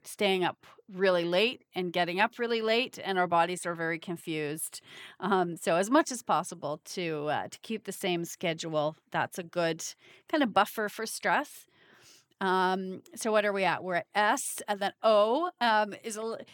staying up really late and getting up really late and our bodies are very confused um, so as much as possible to uh, to keep the same schedule that's a good kind of buffer for stress um so what are we at we're at s and then o um is a,